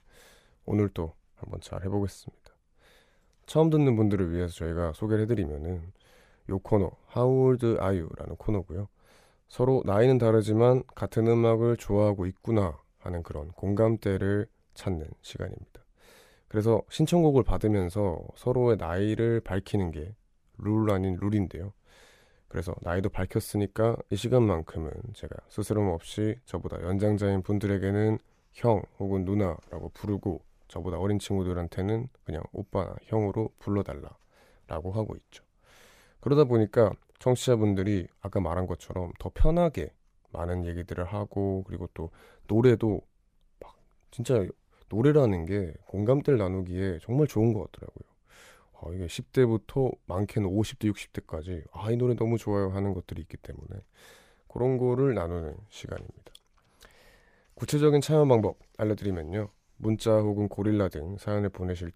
오늘도 한번 잘 해보겠습니다. 처음 듣는 분들을 위해서 저희가 소개를 해드리면은 요코너 하우드 아이유라는 코너고요 서로 나이는 다르지만 같은 음악을 좋아하고 있구나 하는 그런 공감대를 찾는 시간입니다. 그래서 신청곡을 받으면서 서로의 나이를 밝히는 게룰 아닌 룰인데요. 그래서 나이도 밝혔으니까 이 시간만큼은 제가 스스럼 없이 저보다 연장자인 분들에게는 형 혹은 누나라고 부르고 저보다 어린 친구들한테는 그냥 오빠나 형으로 불러달라 라고 하고 있죠. 그러다 보니까 청취자분들이 아까 말한 것처럼 더 편하게 많은 얘기들을 하고 그리고 또 노래도 막 진짜 노래라는 게 공감대를 나누기에 정말 좋은 것 같더라고요. 어, 이게 10대부터 많게는 50대, 60대까지 아이 노래 너무 좋아요 하는 것들이 있기 때문에 그런 거를 나누는 시간입니다. 구체적인 참여 방법 알려드리면요. 문자 혹은 고릴라 등 사연을 보내실